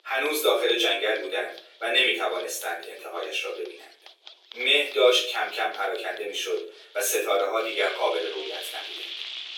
هنوز داخل جنگل بودند و نمیتوانستند انتهایش را ببینند مه داشت کم کم پراکنده میشد و ستاره ها دیگر قابل رویت نبودند.